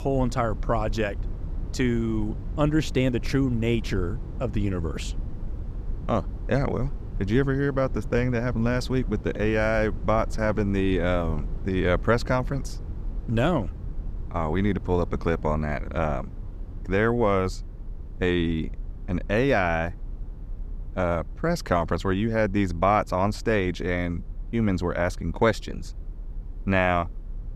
whole entire project to understand the true nature of the universe. Oh yeah. Well, did you ever hear about the thing that happened last week with the AI bots having the um, the uh, press conference? No. Oh, uh, we need to pull up a clip on that. Um, there was a. An AI uh, press conference where you had these bots on stage and humans were asking questions. Now,